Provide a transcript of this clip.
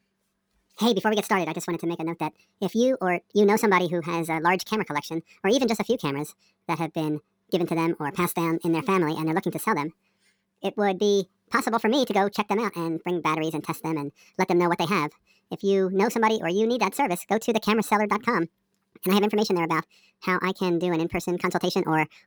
Hey, before we get started, I just wanted to make a note that if you or you know somebody who has a large camera collection, or even just a few cameras that have been Given to them or passed down in their family, and they're looking to sell them, it would be possible for me to go check them out and bring batteries and test them and let them know what they have. If you know somebody or you need that service, go to thecameraseller.com. And I have information there about how I can do an in person consultation or